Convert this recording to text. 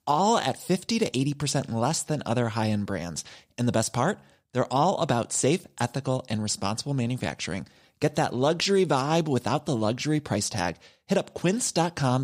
all at 50 to 80% less than other high-end brands. And the best part? They're all about safe, ethical, and responsible manufacturing get that luxury vibe without the luxury price tag hit up quince.com